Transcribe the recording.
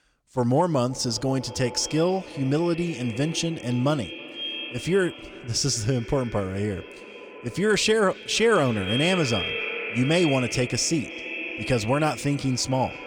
for more months is going to take skill, humility, invention and money. If you're this is the important part right here. If you're a share share owner in Amazon, you may want to take a seat because we're not thinking small.